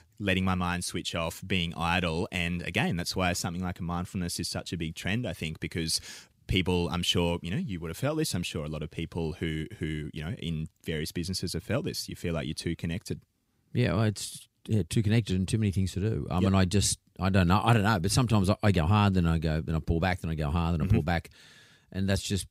letting my mind switch off being idle and again that's why something like a mindfulness is such a big trend i think because people i'm sure you know you would have felt this i'm sure a lot of people who who you know in various businesses have felt this you feel like you're too connected yeah well, it's yeah, too connected and too many things to do i yep. mean i just i don't know i don't know but sometimes I, I go hard then i go then i pull back then i go hard then mm-hmm. i pull back and that's just